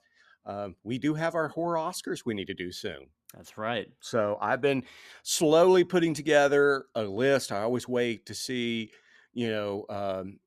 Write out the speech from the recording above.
uh, we do have our horror oscars we need to do soon that's right so i've been slowly putting together a list i always wait to see you know um,